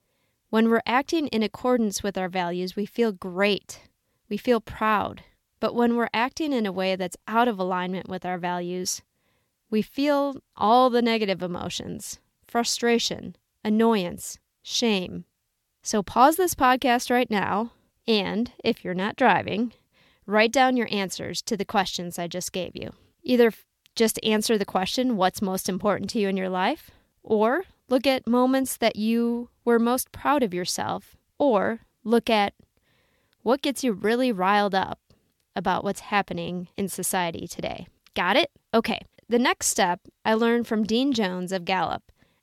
When we're acting in accordance with our values, we feel great, we feel proud. But when we're acting in a way that's out of alignment with our values, we feel all the negative emotions frustration, annoyance, shame. So pause this podcast right now, and if you're not driving, Write down your answers to the questions I just gave you. Either just answer the question, What's most important to you in your life? or look at moments that you were most proud of yourself, or look at what gets you really riled up about what's happening in society today. Got it? Okay. The next step I learned from Dean Jones of Gallup,